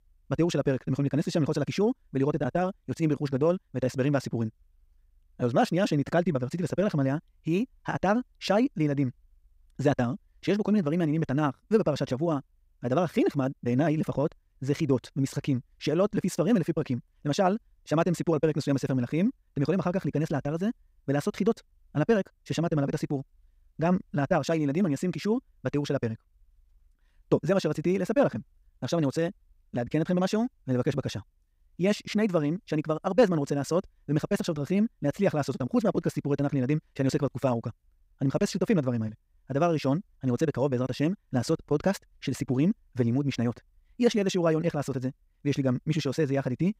בתיאור של הפרק. אתם יכולים להיכנס לשם, ללחוץ על הקישור ולראות את האתר יוצאים ברכוש גדול ואת ההסברים והסיפורים. היוזמה השנייה שנתקלתי בה ורציתי לספר לכם עליה היא האתר שי לילדים. זה אתר שיש בו כל מיני דברים מעניינים בתנ״ך ובפרשת שבוע, והדבר הכי נחמד, בעיניי לפחות, זה חידות ומשחקים, שאלות לפי ספרים ולפי פרקים. למשל, שמעתם סיפור על פרק מסוים בספר מלכים, אתם יכולים אחר כך להיכנס לאתר הזה ולעשות חידות על הפרק. ששמעתם עליו את הסיפור. גם לאתר שי לילדים אני אשים קישור בתיאור של הפרק. טוב, זה מה שרציתי לספר לכם. עכשיו אני רוצה לעדכן אתכם במשהו ולבקש בקשה. יש שני דברים שאני כבר הרבה זמן רוצה לעשות ומחפש עכשיו דרכים להצליח לעשות אותם, חוץ מהפודקאסט סיפורי תנ"ך לילדים, שאני עושה כבר תקופה ארוכה. אני מחפש שותפים לדברים האלה. הדבר הראשון, אני רוצה בקרוב, בעזרת השם, לעשות פודקאסט של סיפורים ולימוד משניות. יש לי איזשהו רעיון איך לעשות את זה, ויש לי גם מישהו שעושה את זה יחד איתי,